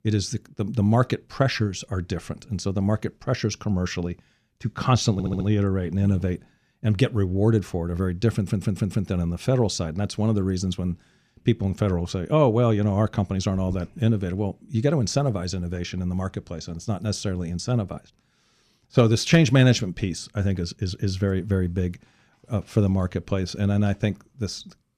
It is the, the the market pressures are different, and so the market pressures commercially to constantly iterate and innovate and get rewarded for it are very different than on the federal side. And that's one of the reasons when. People in federal say, "Oh, well, you know, our companies aren't all that innovative." Well, you got to incentivize innovation in the marketplace, and it's not necessarily incentivized. So, this change management piece, I think, is is is very very big uh, for the marketplace. And then I think this